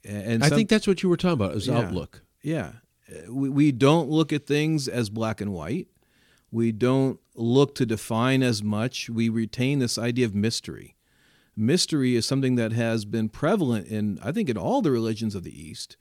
and I some, think that's what you were talking about: is yeah, outlook. Yeah, we, we don't look at things as black and white. We don't look to define as much. We retain this idea of mystery. Mystery is something that has been prevalent in, I think, in all the religions of the East.